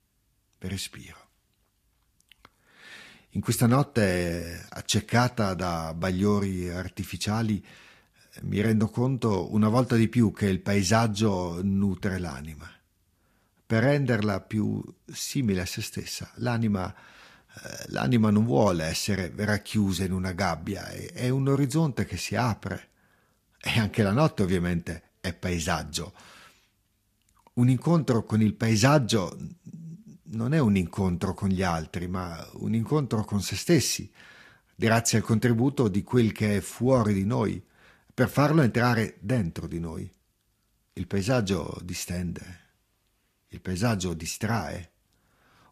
Per respiro. In questa notte acceccata da bagliori artificiali, mi rendo conto una volta di più che il paesaggio nutre l'anima. Per renderla più simile a se stessa, l'anima. L'anima non vuole essere racchiusa in una gabbia, è un orizzonte che si apre e anche la notte ovviamente è paesaggio. Un incontro con il paesaggio non è un incontro con gli altri, ma un incontro con se stessi, grazie al contributo di quel che è fuori di noi, per farlo entrare dentro di noi. Il paesaggio distende, il paesaggio distrae.